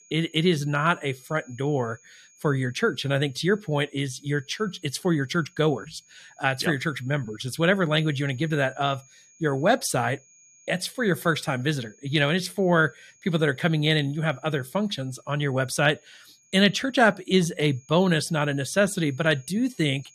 It, it is not a front door for your church. And I think to your point is your church. It's for your church goers. Uh, it's yeah. for your church members. It's whatever language you want to give to that of your website. It's for your first time visitor, you know, and it's for people that are coming in and you have other functions on your website. And a church app is a bonus, not a necessity, but I do think